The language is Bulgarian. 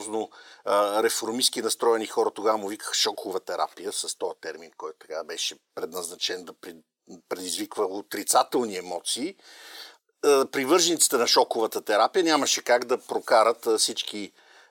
а, реформистски настроени хора, тогава му виках шокова терапия с този термин, който тогава беше предназначен да предизвиква отрицателни емоции, привържниците на шоковата терапия нямаше как да прокарат всички